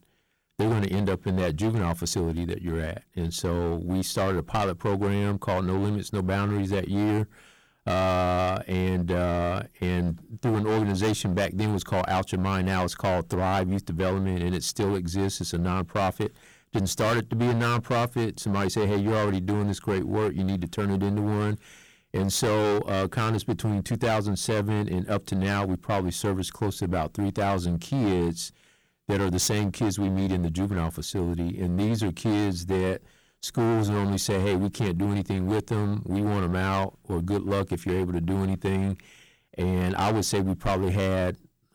they're gonna end up in that juvenile facility that you're at. And so we started a pilot program called No Limits, No Boundaries that year. Uh, and uh, and through an organization back then was called Out Your Mind, now it's called Thrive Youth Development and it still exists, it's a nonprofit. Didn't start it to be a nonprofit. Somebody say, hey, you're already doing this great work, you need to turn it into one. And so, uh, kind of between 2007 and up to now, we probably service close to about 3,000 kids, that are the same kids we meet in the juvenile facility. And these are kids that schools normally say, "Hey, we can't do anything with them. We want them out." Or good luck if you're able to do anything. And I would say we probably had